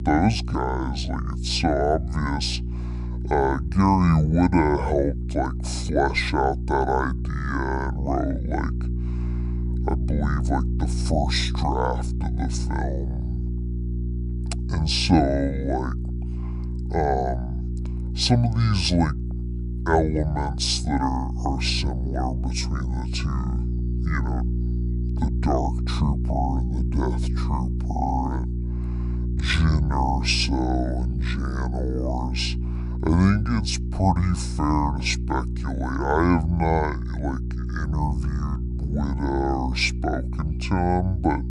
those guys. Like, it's so obvious." Uh, Gary Whitta helped like flesh out that idea and wrote like I believe like the first draft of the film. And so, like um, some of these like elements that are, are similar between the two, you know, the Dark Trooper and the Death Trooper, and Jin Urso and Jan Ors. I think it's pretty fair to speculate. I have not like interviewed Witta or spoken to him, but